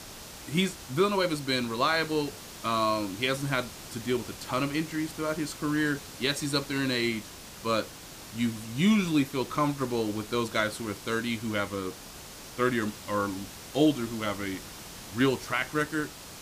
he's Villanueva has been reliable. Um, he hasn't had to deal with a ton of injuries throughout his career. Yes, he's up there in age, but you usually feel comfortable with those guys who are thirty, who have a thirty or, or older, who have a real track record.